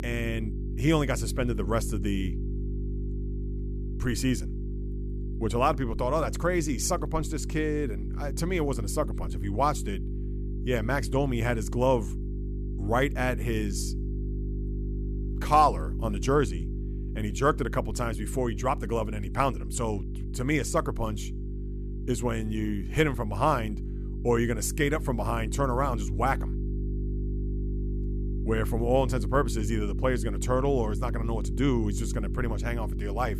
And he only got suspended the rest of the preseason. Which a lot of people thought, oh, that's crazy. He sucker punched this kid. And I, to me, it wasn't a sucker punch. If you watched it, yeah, Max Domi had his glove right at his collar on the jersey. And he jerked it a couple times before he dropped the glove and then he pounded him. So, t- to me, a sucker punch... Is when you hit him from behind, or you're going to skate up from behind, turn around, just whack him. Where, from all intents and purposes, either the player is going to turtle or he's not going to know what to do. He's just going to pretty much hang on for dear